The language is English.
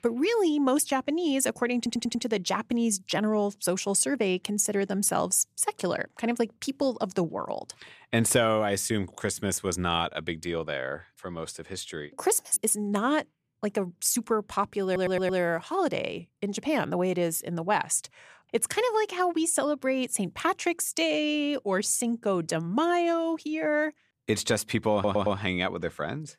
But really, most Japanese, according to the Japanese General Social Survey, consider themselves secular, kind of like people of the world. And so, I assume Christmas was not a big deal there for most of history. Christmas is not. Like a super popular holiday in Japan, the way it is in the West. It's kind of like how we celebrate St. Patrick's Day or Cinco de Mayo here. It's just people hanging out with their friends?